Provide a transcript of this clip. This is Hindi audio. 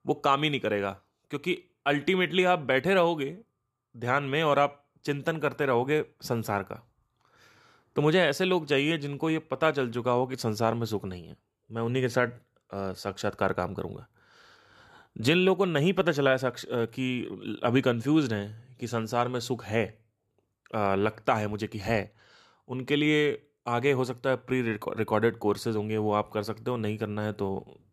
वो काम ही नहीं करेगा क्योंकि अल्टीमेटली आप बैठे रहोगे ध्यान में और आप चिंतन करते रहोगे संसार का तो मुझे ऐसे लोग चाहिए जिनको ये पता चल चुका हो कि संसार में सुख नहीं है मैं उन्हीं के साथ साक्षात्कार काम करूँगा जिन लोगों को नहीं पता चला है कि अभी कन्फ्यूज हैं कि संसार में सुख है लगता है मुझे कि है उनके लिए आगे हो सकता है प्री रिकॉर्डेड कोर्सेज होंगे वो आप कर सकते हो नहीं करना है तो